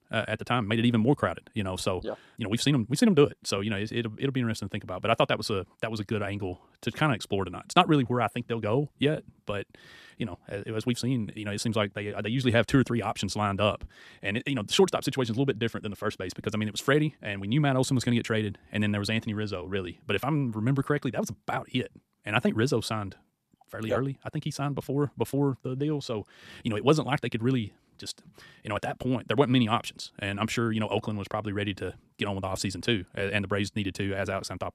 uh, at the time made it even more crowded you know so yeah. you know we've seen them we've seen them do it so you know it, it'll it'll be interesting to think about but i thought that was a that was a good angle to kind of explore tonight it's not really where i think they'll go yet but you know, as we've seen, you know, it seems like they they usually have two or three options lined up, and it, you know, the shortstop situation is a little bit different than the first base because I mean, it was Freddie, and we knew Matt Olson was going to get traded, and then there was Anthony Rizzo, really. But if i remember correctly, that was about it, and I think Rizzo signed fairly yeah. early. I think he signed before before the deal, so you know, it wasn't like they could really just. You know, at that point, there weren't many options, and I'm sure you know Oakland was probably ready to get on with the offseason too, and the Braves needed to, as Alex